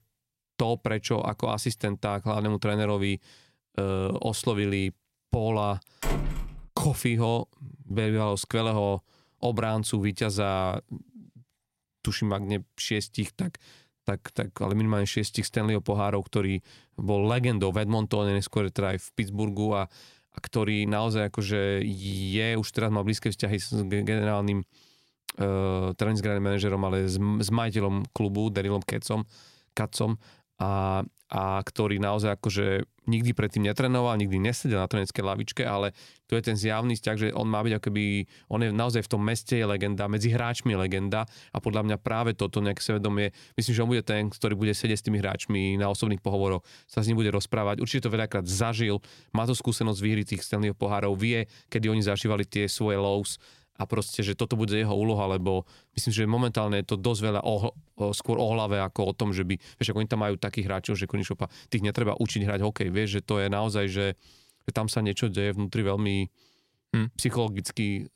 to, prečo ako asistenta k hlavnému trénerovi uh, oslovili Paula Kofiho, bývalo skvelého obráncu, víťaza, tuším, ak ne, šiestich, tak, tak, tak ale minimálne šiestich Stanleyho pohárov, ktorý bol legendou v Edmontone, neskôr teda aj v Pittsburghu a, a ktorý naozaj akože je, už teraz mal blízke vzťahy s generálnym e, tranzgranitným teda manažerom, ale s majiteľom klubu, Danilom Katcom a, a ktorý naozaj akože nikdy predtým netrenoval, nikdy nesedel na trenerskej lavičke, ale to je ten zjavný vzťah, že on má byť akoby, on je naozaj v tom meste je legenda, medzi hráčmi je legenda a podľa mňa práve toto nejaké svedomie, myslím, že on bude ten, ktorý bude sedieť s tými hráčmi na osobných pohovoroch, sa s ním bude rozprávať, určite to veľakrát zažil, má to skúsenosť vyhriť tých stelných pohárov, vie, kedy oni zažívali tie svoje lows, a proste, že toto bude jeho úloha, lebo myslím, že momentálne je to dosť veľa o, o, skôr o hlave ako o tom, že by, vieš, ako oni tam majú takých hráčov, že konišopa, tých netreba učiť hrať hokej, vieš, že to je naozaj, že, že tam sa niečo deje vnútri veľmi hmm. psychologicky